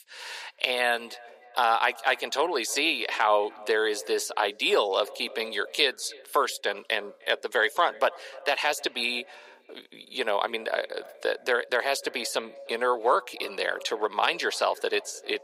and uh, I, I can totally see how there is this ideal of keeping your kids first and, and at the very front but that has to be you know i mean uh, th- there, there has to be some inner work in there to remind yourself that it's it,